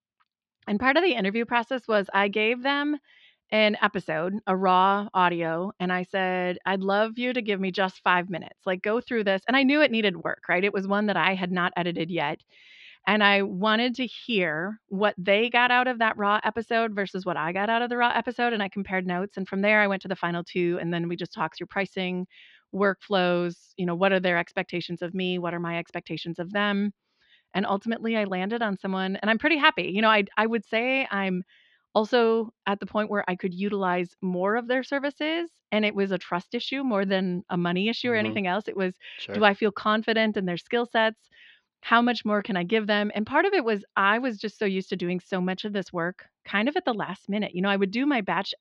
and part of the interview process was i gave them an episode a raw audio and i said i'd love you to give me just five minutes like go through this and i knew it needed work right it was one that i had not edited yet and i wanted to hear what they got out of that raw episode versus what i got out of the raw episode and i compared notes and from there i went to the final two and then we just talked through pricing workflows you know what are their expectations of me what are my expectations of them and ultimately i landed on someone and i'm pretty happy you know i i would say i'm also at the point where i could utilize more of their services and it was a trust issue more than a money issue mm-hmm. or anything else it was sure. do i feel confident in their skill sets how much more can i give them and part of it was i was just so used to doing so much of this work kind of at the last minute you know i would do my batch